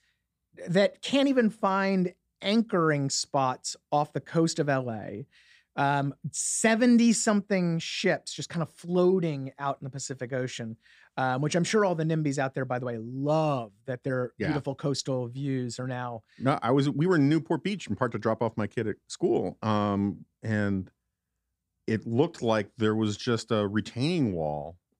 that can't even find anchoring spots off the coast of la um, 70 something ships just kind of floating out in the Pacific ocean, um, which I'm sure all the NIMBYs out there, by the way, love that their yeah. beautiful coastal views are now. No, I was, we were in Newport beach in part to drop off my kid at school. Um, and it looked like there was just a retaining wall